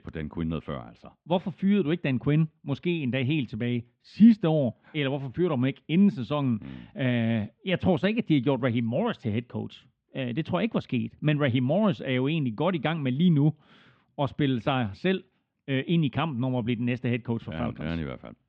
på den Quinn ned før, altså? Hvorfor fyrede du ikke Dan Quinn måske en dag helt tilbage sidste år? Eller hvorfor fyrede du mig ikke inden sæsonen? Uh, jeg tror så ikke, at de har gjort Raheem Morris til head coach. Uh, det tror jeg ikke var sket. Men Raheem Morris er jo egentlig godt i gang med lige nu og spille sig selv ind i kampen når man bliver den næste head coach for Falcons. det er i hvert fald.